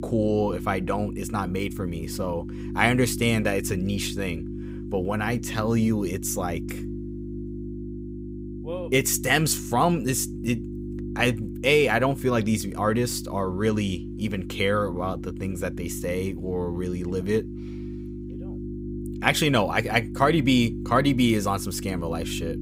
cool. If I don't, it's not made for me. So I understand that it's a niche thing, but when I tell you, it's like well, it stems from this. It, I a I don't feel like these artists are really even care about the things that they say or really live don't. it. They don't. Actually, no. I, I Cardi B. Cardi B is on some scammer life shit.